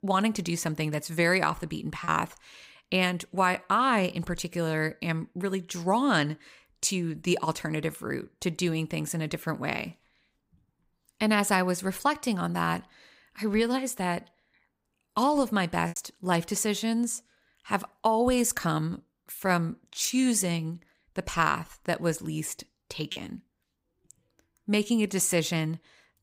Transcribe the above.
wanting to do something that's very off the beaten path and why I in particular am really drawn to the alternative route to doing things in a different way. And as I was reflecting on that, I realized that all of my best life decisions have always come from choosing the path that was least taken. Making a decision